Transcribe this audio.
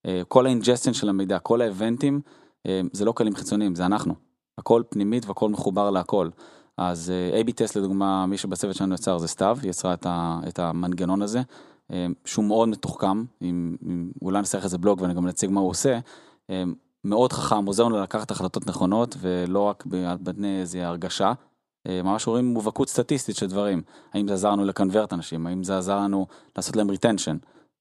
כל האינג'סטים של המידע, כל האבנטים, זה לא כלים חיצוניים, זה אנחנו. הכל פנימית והכל מחובר להכל. אז a b test לדוגמה, מי שבצוות שלנו יצר זה סתיו, היא יצרה את המנגנון הזה, שהוא מאוד מתוחכם, אם הוא אולי נצטרך איזה בלוג ואני גם מנציג מה הוא עושה, מאוד חכם, עוזר לנו לקחת החלטות נכונות, ולא רק בנהל איזו הרגשה. ממש רואים מובהקות סטטיסטית של דברים, האם זה עזר לנו לקנברט אנשים, האם זה עזר לנו לעשות להם ריטנשן,